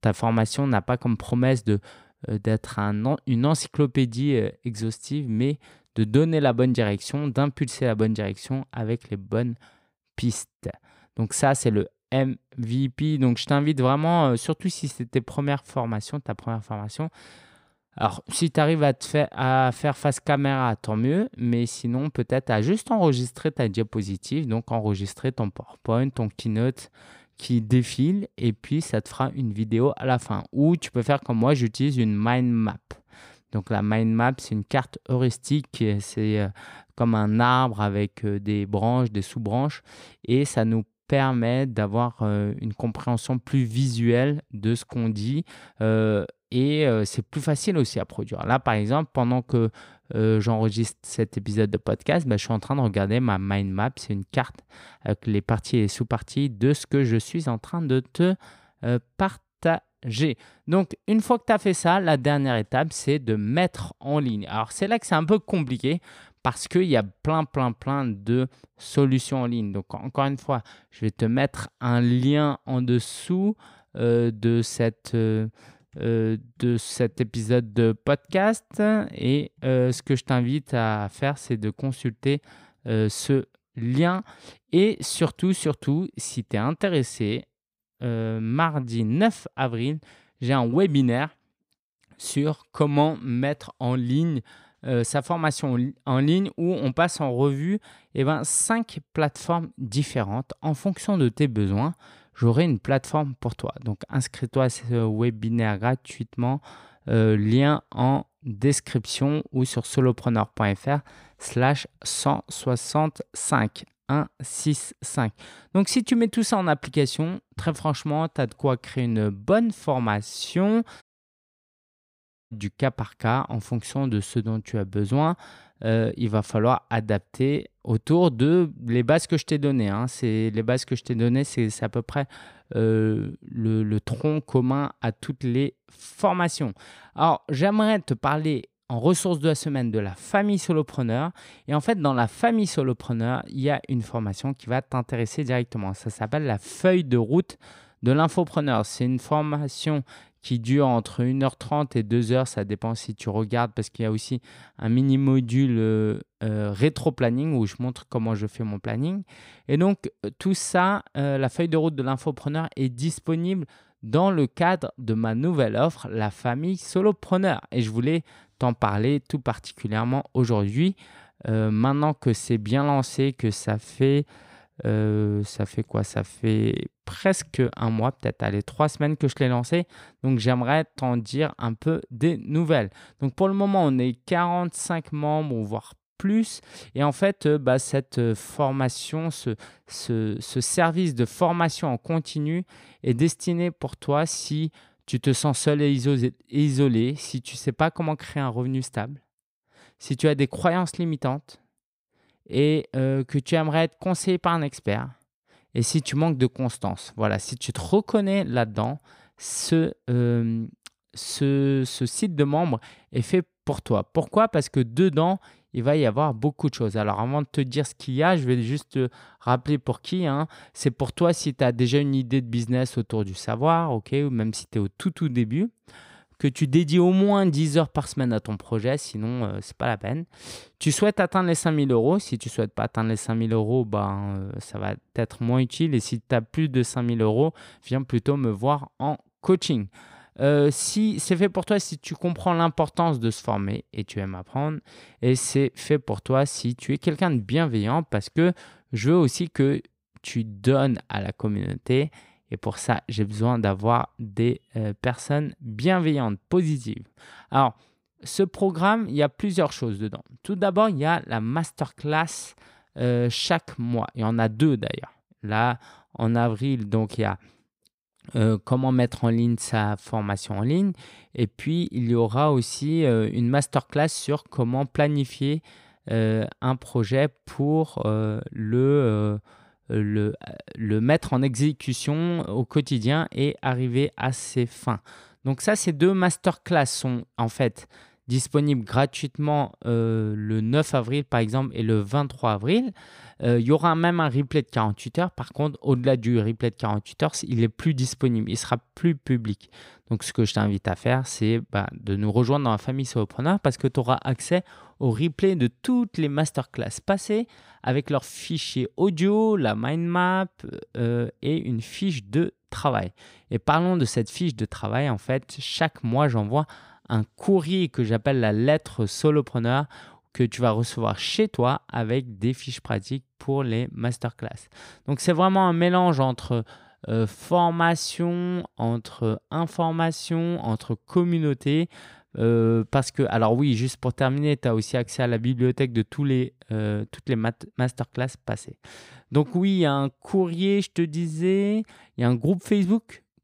Ta formation n'a pas comme promesse euh, d'être une encyclopédie euh, exhaustive, mais de donner la bonne direction, d'impulser la bonne direction avec les bonnes pistes. Donc, ça, c'est le. MVP, donc je t'invite vraiment, surtout si c'est tes première formation, ta première formation. Alors, si tu arrives à te faire à faire face caméra, tant mieux, mais sinon peut-être à juste enregistrer ta diapositive, donc enregistrer ton PowerPoint, ton Keynote qui défile, et puis ça te fera une vidéo à la fin. Ou tu peux faire comme moi, j'utilise une mind map. Donc la mind map, c'est une carte heuristique, c'est comme un arbre avec des branches, des sous branches, et ça nous permet d'avoir euh, une compréhension plus visuelle de ce qu'on dit euh, et euh, c'est plus facile aussi à produire. Là, par exemple, pendant que euh, j'enregistre cet épisode de podcast, bah, je suis en train de regarder ma mind map. C'est une carte avec les parties et les sous-parties de ce que je suis en train de te euh, partager. G. Donc, une fois que tu as fait ça, la dernière étape, c'est de mettre en ligne. Alors, c'est là que c'est un peu compliqué parce qu'il y a plein, plein, plein de solutions en ligne. Donc, encore une fois, je vais te mettre un lien en dessous euh, de, cette, euh, de cet épisode de podcast. Et euh, ce que je t'invite à faire, c'est de consulter euh, ce lien. Et surtout, surtout, si tu es intéressé. Euh, mardi 9 avril, j'ai un webinaire sur comment mettre en ligne euh, sa formation en ligne où on passe en revue et eh ben cinq plateformes différentes en fonction de tes besoins. J'aurai une plateforme pour toi donc inscris-toi à ce webinaire gratuitement. Euh, lien en description ou sur solopreneur.fr/slash 165. 1, 6, 5. Donc, si tu mets tout ça en application, très franchement, tu as de quoi créer une bonne formation. être du cas par cas en fonction de ce dont tu as besoin. Euh, il va falloir adapter autour de les bases que je t'ai données. Hein. C'est les bases que je t'ai données, c'est, c'est à peu près euh, le, le tronc commun à toutes les formations. Alors, j'aimerais te parler en ressources de la semaine, de la famille solopreneur. Et en fait, dans la famille solopreneur, il y a une formation qui va t'intéresser directement. Ça s'appelle la feuille de route de l'infopreneur. C'est une formation qui dure entre 1h30 et 2h. Ça dépend si tu regardes parce qu'il y a aussi un mini-module euh, rétro-planning où je montre comment je fais mon planning. Et donc, tout ça, euh, la feuille de route de l'infopreneur est disponible dans le cadre de ma nouvelle offre, la famille solopreneur. Et je voulais... T'en parler tout particulièrement aujourd'hui, euh, maintenant que c'est bien lancé, que ça fait, euh, ça fait quoi Ça fait presque un mois, peut-être, allez, trois semaines que je l'ai lancé. Donc, j'aimerais t'en dire un peu des nouvelles. Donc, pour le moment, on est 45 membres, voire plus. Et en fait, euh, bah, cette formation, ce, ce, ce service de formation en continu est destiné pour toi si. Tu te sens seul et isolé si tu ne sais pas comment créer un revenu stable, si tu as des croyances limitantes et euh, que tu aimerais être conseillé par un expert, et si tu manques de constance. Voilà, si tu te reconnais là-dedans, ce, euh, ce, ce site de membres est fait pour toi. Pourquoi Parce que dedans il va y avoir beaucoup de choses. Alors avant de te dire ce qu'il y a, je vais juste te rappeler pour qui. Hein. C'est pour toi si tu as déjà une idée de business autour du savoir, ou okay, même si tu es au tout, tout début, que tu dédies au moins 10 heures par semaine à ton projet, sinon euh, ce n'est pas la peine. Tu souhaites atteindre les 5 000 euros. Si tu souhaites pas atteindre les 5 000 euros, ben, euh, ça va être moins utile. Et si tu as plus de 5 000 euros, viens plutôt me voir en coaching. Euh, si c'est fait pour toi, si tu comprends l'importance de se former et tu aimes apprendre, et c'est fait pour toi si tu es quelqu'un de bienveillant parce que je veux aussi que tu donnes à la communauté et pour ça, j'ai besoin d'avoir des euh, personnes bienveillantes, positives. Alors, ce programme, il y a plusieurs choses dedans. Tout d'abord, il y a la masterclass euh, chaque mois. Il y en a deux d'ailleurs. Là, en avril, donc, il y a... Euh, comment mettre en ligne sa formation en ligne et puis il y aura aussi euh, une masterclass sur comment planifier euh, un projet pour euh, le, euh, le, le mettre en exécution au quotidien et arriver à ses fins. Donc ça, ces deux masterclass sont en fait disponible gratuitement euh, le 9 avril par exemple et le 23 avril. Il euh, y aura même un replay de 48 heures. Par contre, au-delà du replay de 48 heures, il est plus disponible. Il sera plus public. Donc ce que je t'invite à faire, c'est bah, de nous rejoindre dans la famille preneur parce que tu auras accès au replay de toutes les masterclass passées avec leur fichier audio, la mind map euh, et une fiche de travail. Et parlons de cette fiche de travail. En fait, chaque mois, j'envoie un courrier que j'appelle la lettre solopreneur que tu vas recevoir chez toi avec des fiches pratiques pour les masterclass. Donc, c'est vraiment un mélange entre euh, formation, entre information, entre communauté. Euh, parce que, alors oui, juste pour terminer, tu as aussi accès à la bibliothèque de tous les, euh, toutes les mat- masterclass passées. Donc oui, il y a un courrier, je te disais. Il y a un groupe Facebook